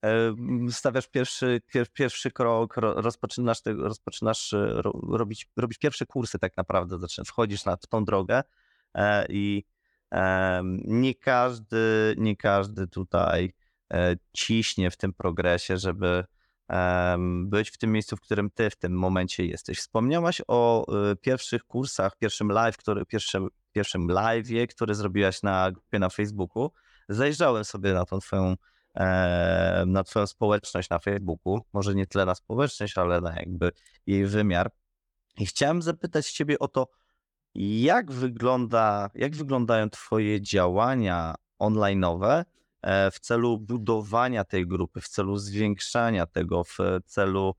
yy, stawiasz pierwszy, pierw, pierwszy krok, ro, rozpoczynasz ty, rozpoczynasz ro, robić, robić pierwsze kursy, tak naprawdę, zaczynasz, wchodzisz na w tą drogę i. Yy, nie każdy, nie każdy tutaj ciśnie w tym progresie, żeby być w tym miejscu, w którym ty w tym momencie jesteś. Wspomniałaś o pierwszych kursach, pierwszym live, który, pierwszym, pierwszym live, który zrobiłaś na grupie na Facebooku. Zajrzałem sobie na tą Twoją, na twoją społeczność na Facebooku, może nie tyle na społeczność, ale na jakby jej wymiar, i chciałem zapytać ciebie o to, jak, wygląda, jak wyglądają Twoje działania online'owe w celu budowania tej grupy, w celu zwiększania tego, w celu